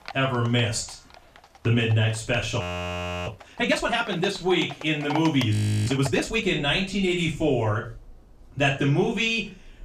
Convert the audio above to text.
ever missed the Midnight Special. Hey, guess what happened this week in the movies? It was this week in 1984 that the movie